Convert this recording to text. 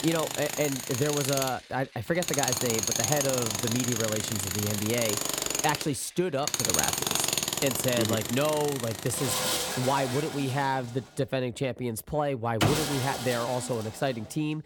you know, and, and there was a I, I forget the guy's name, but the head of the media relations in the NBA actually stood up for the Raptors. And said, mm-hmm. like, no, like, this is why wouldn't we have the defending champions play? Why wouldn't we have? They are also an exciting team.